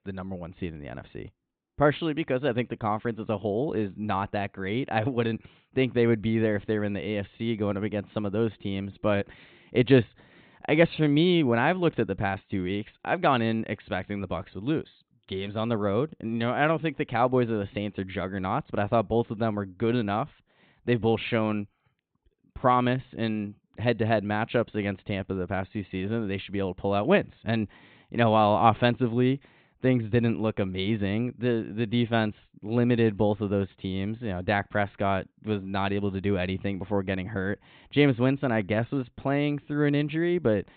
the number one seed in the NFC. Partially because I think the conference as a whole is not that great. I wouldn't think they would be there if they were in the AFC, going up against some of those teams. But it just, I guess, for me, when I've looked at the past two weeks, I've gone in expecting the Bucks would lose games on the road. And, you know, I don't think the Cowboys or the Saints are juggernauts, but I thought both of them were good enough. They've both shown promise in head-to-head matchups against Tampa the past two seasons. That they should be able to pull out wins. And you know, while offensively. Things didn't look amazing. The the defense limited both of those teams. You know, Dak Prescott was not able to do anything before getting hurt. James Winston, I guess, was playing through an injury, but